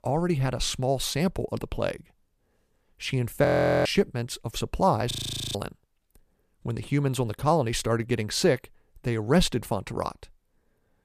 already had a small sample of the plague. She infected shipments of supplies Gramelin. When the humans on the colony started getting sick, they arrested Fontarat.